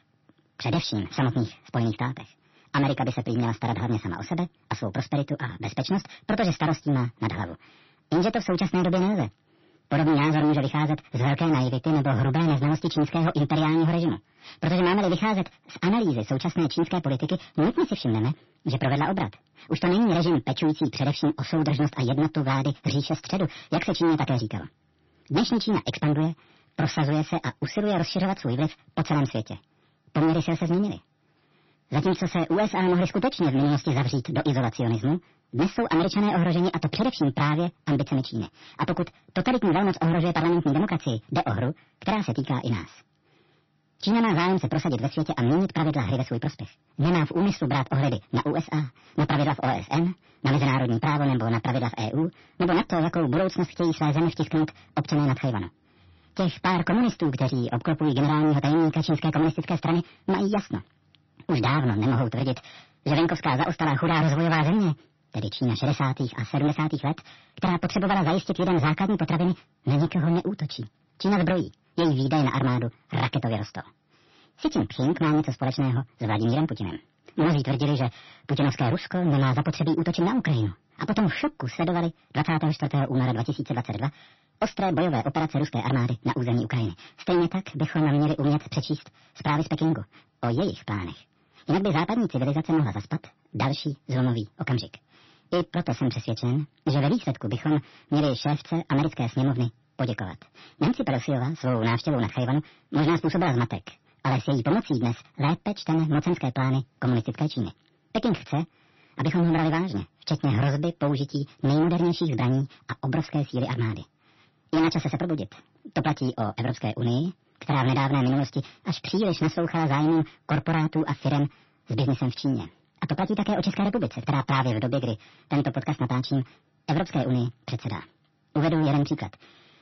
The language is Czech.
především v samotných Spojených státech. Amerika by se prý měla starat hlavně sama o sebe, a svou prosperitu a bezpečnost, protože starostí má nad hlavu. Jenže to v současné době nelze. Podobný názor může vycházet z velké naivity nebo hrubé neznalosti čínského imperiálního režimu. Protože máme-li vycházet z analýzy současné čínské politiky, nutně si všimneme, že provedla obrat – už to není režim pečující především o soudržnost a jednotu vlády hříše středu, jak se Číně také říkalo. Dnešní Čína expanduje, prosazuje se a usiluje rozšiřovat svůj vliv po celém světě. Poměry sil se změnily. Zatímco se USA mohly skutečně v minulosti zavřít do izolacionismu, dnes jsou američané ohroženi a to především právě ambicemi Číny. A pokud Totalitní velmoc ohrožuje parlamentní demokracii, de ohru, která se týká i nás. Čína má zájem se prosadit ve světě a měnit pravidla hry ve svůj prospěch. Nemá v úmyslu brát ohledy na USA, na pravidla v OSN, na mezinárodní právo nebo na pravidla v EU, nebo na to, jakou budoucnost chtějí své zemi vtisknout občané nad Chajvanu. Těch pár komunistů, kteří obklopují generálního tajemníka čínské komunistické strany, mají jasno. Už dávno nemohou tvrdit, že venkovská zaostala chudá rozvojová země, tedy Čína 60. a 70. let, která potřebovala zajistit lidem základní potraviny, na nikoho neútočí. Čína zbrojí, její výdaje na armádu raketově rostou. Sitin Pching má něco společného, s Vladimírem Putinem. Mnozí tvrdili, že Putinovské Rusko nemá zapotřebí útočit na Ukrajinu. A potom v šoku sledovali 24. února 2022 ostré bojové operace ruské armády na území Ukrajiny. Stejně tak bychom měli umět přečíst zprávy z Pekingu o jejich plánech. Jinak by západní civilizace mohla zaspat další zlomový okamžik. I proto jsem přesvědčen, že ve výsledku bychom měli šéfce americké sněmovny poděkovat. Nenci Pelosiová svou návštěvou nad Chajvanu možná způsobila zmatek, ale s její pomocí dnes lépe čteme mocenské plány komunistické Číny. Peking chce, abychom ho brali vážně, včetně hrozby použití nejmodernějších zbraní a obrovské síly armády. Je na čase se probudit. To platí o Evropské unii, která v nedávné minulosti až příliš naslouchala zájmům korporátů a firem s biznisem v Číně. A to platí také o České republice, která právě v době, kdy tento podcast natáčím, Evropské unii předsedá. Uvedu jeden příklad.